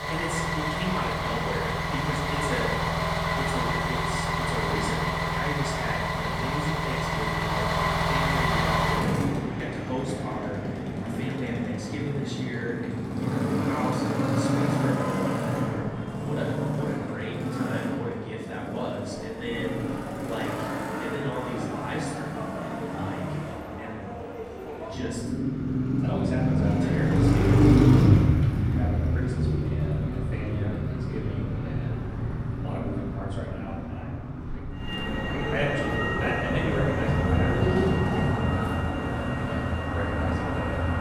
And it's, it came out of nowhere because it's a, it's a, it's, it's a recent thing. Like, I just had an amazing Thanksgiving with my family. We got to, we got to host our, our family at Thanksgiving this year in in our new house, and there was space for everyone, and we were what a what a great time, and what a gift that was. And then, like, and then all these lies start coming in of like, yeah. and just that always happens after terrible. you speak a message too, and you happen to preach this weekend, you had family, yeah. we had Thanksgiving, we had a lot of moving parts right now, and I I I, I understand that, I, and maybe recognizing the patterns is a big big part of the battle. Um, recognizing the the